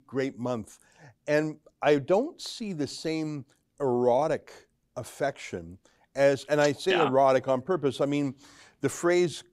great month, and I don't see the same erotic affection as and I say yeah. erotic on purpose, I mean the phrase